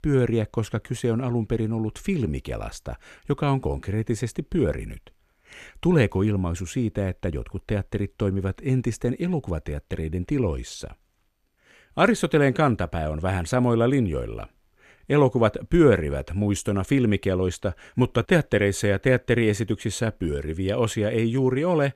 pyöriä, koska kyse on alunperin ollut filmikelasta, joka on konkreettisesti pyörinyt. Tuleeko ilmaisu siitä, että jotkut teatterit toimivat entisten elokuvateattereiden tiloissa? Aristoteleen kantapää on vähän samoilla linjoilla. Elokuvat pyörivät muistona filmikeloista, mutta teattereissa ja teatteriesityksissä pyöriviä osia ei juuri ole,